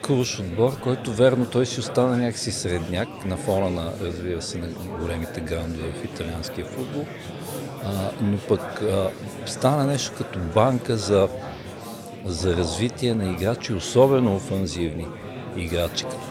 отбор, който верно той си остана някакси средняк на фона на, разбира се, на големите грандове в италианския футбол. А, но пък а, стана нещо като банка за, за развитие на играчи, особено офанзивни играчи. Като